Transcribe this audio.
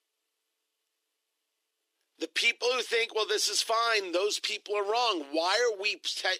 the people who think well this is fine those people are wrong why are we te-